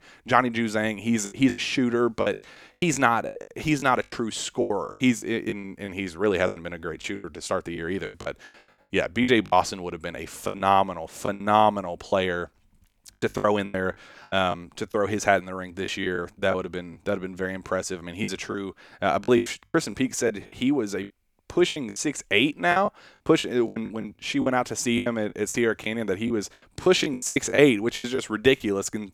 Johnny Juzang, He's he's a shooter, but he's not a, he's not a true scorer. He's in, in and he's really hasn't been a great shooter to start the year either. But yeah, B.J. Boston would have been a phenomenal, phenomenal player to throw in there um, to throw his hat in the ring this year. That would have been that would have been very impressive. I mean, he's a true. Uh, I believe Chris and Peak said he was a Pushing six eight now, push when when she went out to see him at, at Sierra Canyon that he was pushing six eight, which is just ridiculous con-